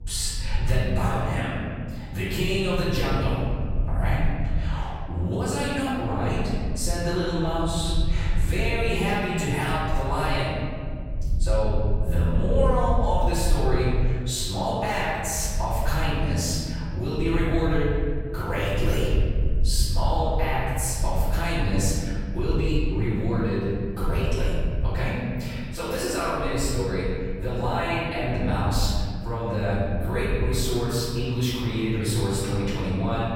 that bound him. The king of the jungle. All right. Was I not right? said the little mouse very happy to help the lion so the moral of the story small acts of kindness will be rewarded greatly small acts of kindness will be rewarded greatly okay so this is our mini story the lion and the mouse from the great resource english created resource